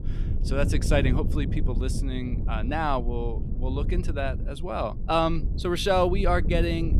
so that's exciting. Hopefully people listening uh, now will will look into that as well. Um, so Rochelle, we are getting